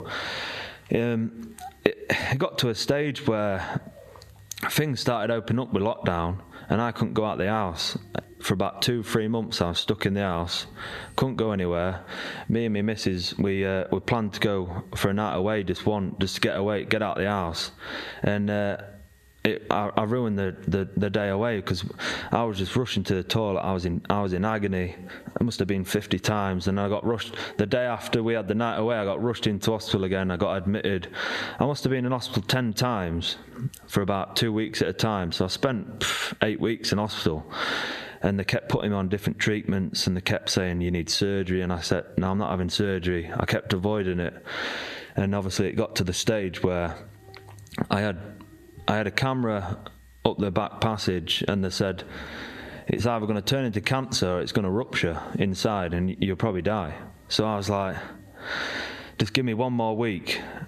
um, it got to a stage where things started opening up with lockdown and I couldn't go out of the house for about two, three months. I was stuck in the house, couldn't go anywhere. Me and me missus, we, uh, we planned to go for a night away. Just one, just to get away, get out of the house. And, uh, it, I, I ruined the, the, the day away because I was just rushing to the toilet I was in I was in agony it must have been 50 times and I got rushed the day after we had the night away I got rushed into hospital again I got admitted I must have been in hospital 10 times for about 2 weeks at a time so I spent 8 weeks in hospital and they kept putting me on different treatments and they kept saying you need surgery and I said no I'm not having surgery I kept avoiding it and obviously it got to the stage where I had I had a camera up the back passage and they said, it's either going to turn into cancer or it's going to rupture inside and you'll probably die. So I was like, just give me one more week.